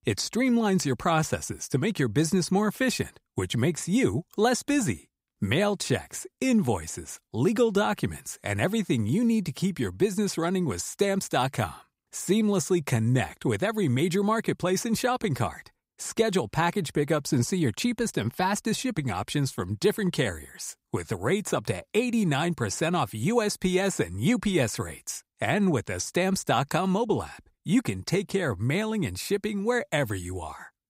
It streamlines your processes to make your business more efficient, which makes you less busy. Mail checks, invoices, legal documents, and everything you need to keep your business running with Stamps.com seamlessly connect with every major marketplace and shopping cart. Schedule package pickups and see your cheapest and fastest shipping options from different carriers. With rates up to 89% off USPS and UPS rates. And with the Stamps.com mobile app, you can take care of mailing and shipping wherever you are.